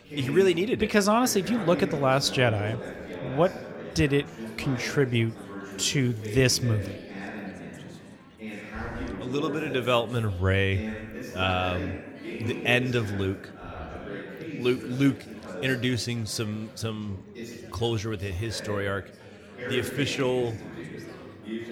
the he really needed because it. Because honestly, if you look at The Last Jedi, what did it contribute to this movie? A little bit of development of Ray, um, the end of Luke. Luke Luke introducing some some closure with his story arc. The official,